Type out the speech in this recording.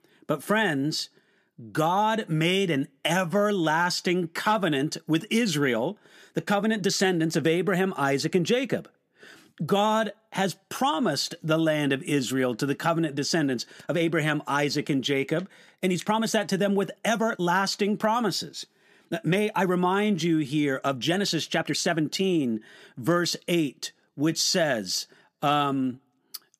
But friends, God made an everlasting covenant with Israel, the covenant descendants of Abraham, Isaac, and Jacob. God has promised the land of Israel to the covenant descendants of Abraham, Isaac, and Jacob, and He's promised that to them with everlasting promises. May I remind you here of Genesis chapter 17, verse 8, which says, um,